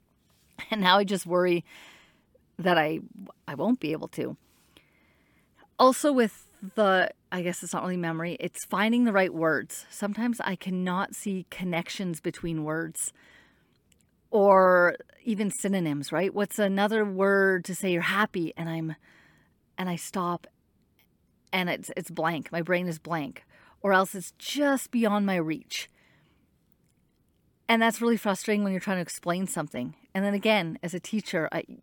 and now i just worry that i i won't be able to also with the i guess it's not really memory it's finding the right words sometimes i cannot see connections between words or even synonyms right what's another word to say you're happy and i'm and i stop and it's it's blank my brain is blank or else it's just beyond my reach and that's really frustrating when you're trying to explain something and then again as a teacher I,